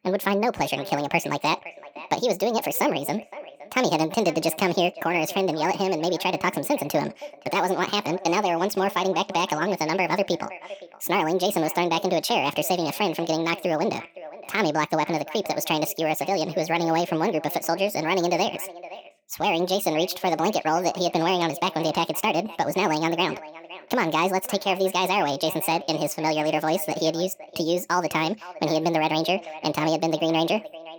and would find no pleasure in killing a person like that. But he was doing it for some reason. Tommy had intended to just come here, corner his friend, and yell at him and maybe try to talk some sense into him. But that wasn't what happened, and now they were once more fighting back to back along with a number of other people. Snarling, Jason was thrown back into a chair after saving a friend from getting knocked through a window. Tommy blocked the weapon of the creep that was trying to skewer a civilian who was running away from one group of foot soldiers and running into theirs. Swearing, Jason reached for the blanket roll that he had been wearing on his back when the attack had started, but was now laying on the ground. "come on, guys, let's take care of these guys our way," jason said in his familiar leader voice that he had used to use all the time when he had been the red ranger and tommy had been the green ranger.